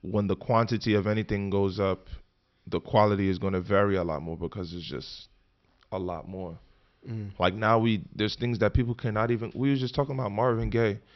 when the quantity of anything goes up the quality is going to vary a lot more because it's just a lot more Mm. Like now, we there's things that people cannot even. We were just talking about Marvin Gaye